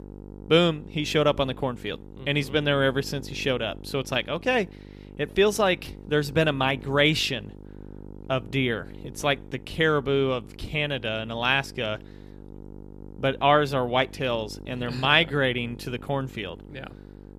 boom, he showed up on the cornfield. Mm-hmm. And he's been there ever since he showed up. So it's like, okay, it feels like there's been a migration of deer. It's like the caribou of Canada and Alaska. But ours are whitetails, and they're migrating to the cornfield. Yeah,